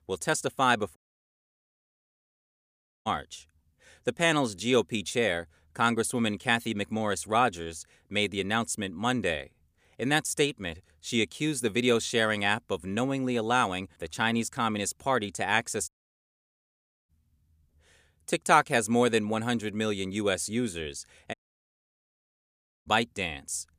will testify before March. The panel's GOP chair, Congresswoman Kathy McMorris Rogers, made the announcement Monday. In that statement, she accused the video sharing app of knowingly allowing the Chinese Communist Party to access TikTok has more than 100 million U.S. users and ByteDance.